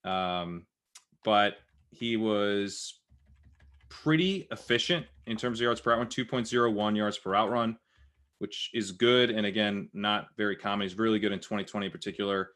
Um, but he was pretty efficient in terms of yards per outrun 2.01 yards per outrun, which is good. And again, not very common. He's really good in 2020 in particular.